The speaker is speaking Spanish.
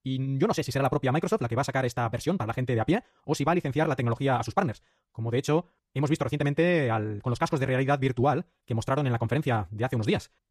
Y yo no sé si será la propia Microsoft la que va a sacar esta versión para la gente de a pie o si va a licenciar la tecnología a sus partners. Como de hecho hemos visto recientemente al, con los cascos de realidad virtual que mostraron en la conferencia de hace unos días.